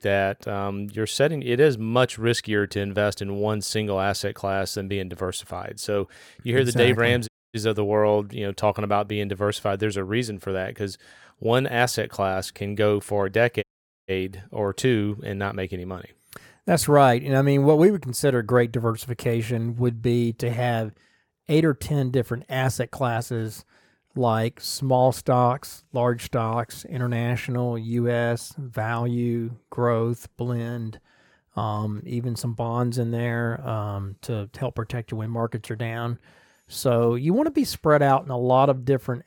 that, um, you're setting. It is much riskier to invest in one single asset class than being diversified. So, you hear exactly. the Dave Ramsey's of the world, you know, talking about being diversified. There's a reason for that because one asset class can go for a decade or two and not make any money. That's right, and I mean, what we would consider great diversification would be to have eight or ten different asset classes like small stocks large stocks international us value growth blend um, even some bonds in there um, to, to help protect you when markets are down so you want to be spread out in a lot of different